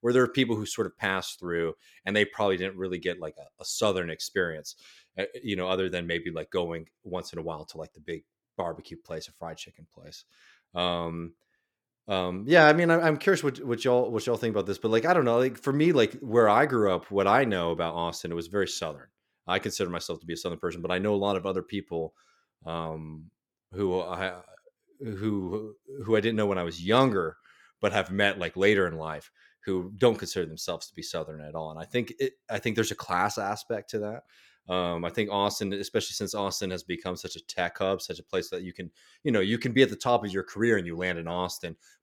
Where there are people who sort of pass through and they probably didn't really get like a, a Southern experience, you know, other than maybe like going once in a while to like the big barbecue place, a fried chicken place. Um, um, yeah I mean I'm curious what, what y'all what y'all think about this, but like I don't know like for me like where I grew up, what I know about Austin it was very southern. I consider myself to be a southern person, but I know a lot of other people um who I, who who I didn't know when I was younger but have met like later in life who don't consider themselves to be southern at all and I think it I think there's a class aspect to that. Um, I think Austin, especially since Austin has become such a tech hub, such a place that you can, you know, you can be at the top of your career and you land in Austin.